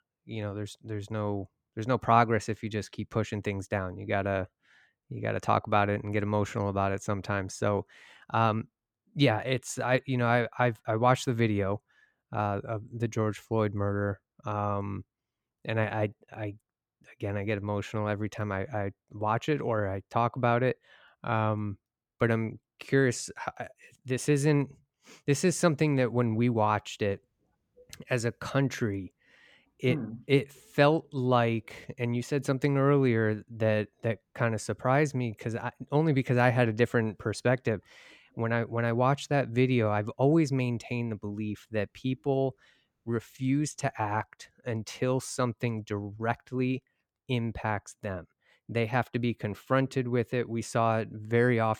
you know, there's there's no. There's no progress if you just keep pushing things down. You got to you got to talk about it and get emotional about it sometimes. So, um yeah, it's I you know, I I I watched the video uh of the George Floyd murder. Um and I I, I again, I get emotional every time I, I watch it or I talk about it. Um but I'm curious this isn't this is something that when we watched it as a country it, hmm. it felt like and you said something earlier that, that kind of surprised me because only because i had a different perspective when I, when I watched that video i've always maintained the belief that people refuse to act until something directly impacts them they have to be confronted with it we saw it very